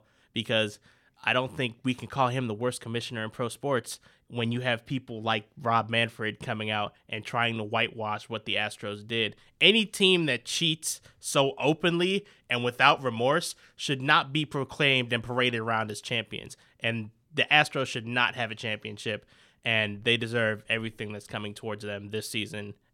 because I don't think we can call him the worst commissioner in pro sports when you have people like Rob Manfred coming out and trying to whitewash what the Astros did. Any team that cheats so openly and without remorse should not be proclaimed and paraded around as champions. And the Astros should not have a championship, and they deserve everything that's coming towards them this season